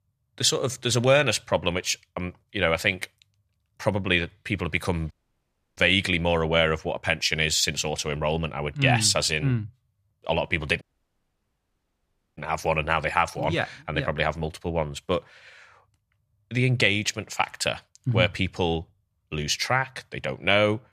the sort of there's awareness problem, which um you know I think. Probably that people have become vaguely more aware of what a pension is since auto enrollment, I would guess, mm. as in mm. a lot of people didn't have one and now they have one. Yeah. And they yeah. probably have multiple ones. But the engagement factor mm. where people lose track, they don't know